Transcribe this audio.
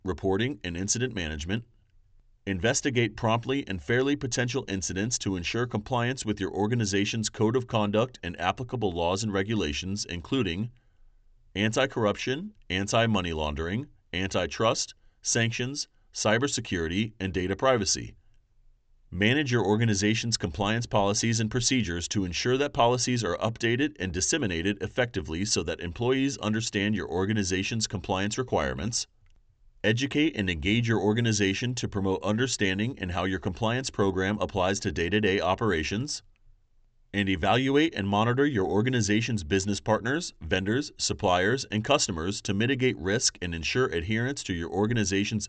reporting, and incident management. Investigate promptly and fairly potential incidents to ensure compliance with your organization's code of conduct and applicable laws and regulations, including anti corruption, anti money laundering, antitrust, sanctions, cybersecurity, and data privacy. Manage your organization's compliance policies and procedures to ensure that policies are updated and disseminated effectively so that employees understand your organization's compliance requirements. Educate and engage your organization to promote understanding and how your compliance program applies to day to day operations. And evaluate and monitor your organization's business partners, vendors, suppliers, and customers to mitigate risk and ensure adherence to your organization's